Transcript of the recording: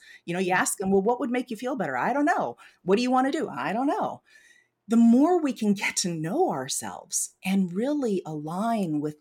you know you ask them well what would make you feel better i don't know what do you want to do i don't know the more we can get to know ourselves and really align with